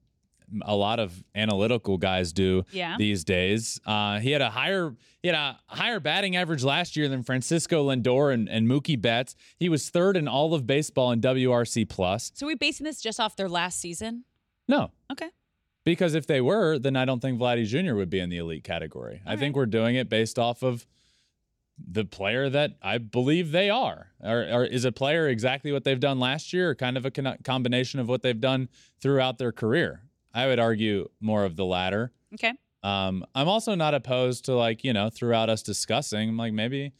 a lot of analytical guys do yeah. these days uh, he had a higher you higher batting average last year than francisco lindor and, and mookie betts he was third in all of baseball in wrc plus so are we basing this just off their last season no okay because if they were then i don't think Vlady jr would be in the elite category all i right. think we're doing it based off of the player that I believe they are, or, or is a player exactly what they've done last year, or kind of a con- combination of what they've done throughout their career? I would argue more of the latter. Okay. Um, I'm also not opposed to, like, you know, throughout us discussing, I'm like, maybe,